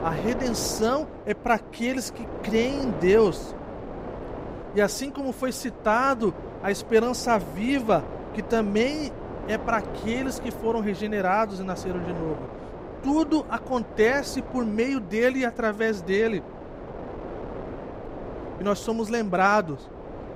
A redenção é para aqueles que creem em Deus. E assim como foi citado, a esperança viva que também é para aqueles que foram regenerados e nasceram de novo. Tudo acontece por meio dele e através dele. E nós somos lembrados